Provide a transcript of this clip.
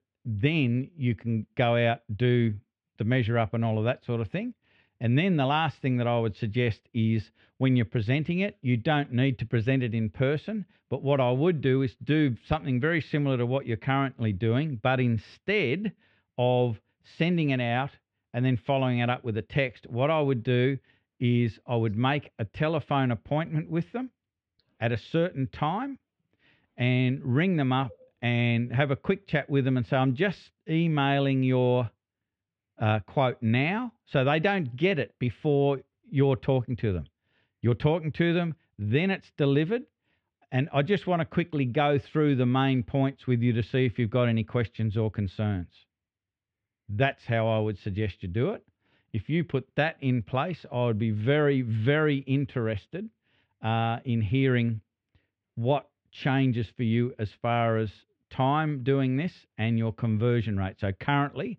then you can go out do the measure up and all of that sort of thing and then the last thing that I would suggest is when you're presenting it you don't need to present it in person but what I would do is do something very similar to what you're currently doing but instead of sending it out and then following it up with a text what I would do is I would make a telephone appointment with them at a certain time, and ring them up and have a quick chat with them and say, I'm just emailing your uh, quote now. So they don't get it before you're talking to them. You're talking to them, then it's delivered. And I just want to quickly go through the main points with you to see if you've got any questions or concerns. That's how I would suggest you do it. If you put that in place, I would be very, very interested. Uh, in hearing what changes for you as far as time doing this and your conversion rate. So, currently